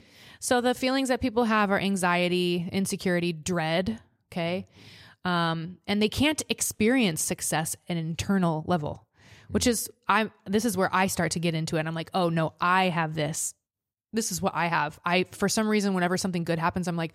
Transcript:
So the feelings that people have are anxiety, insecurity, dread, okay? Um, and they can't experience success at an internal level. Which is I this is where I start to get into it and I'm like, "Oh, no, I have this. This is what I have. I for some reason whenever something good happens, I'm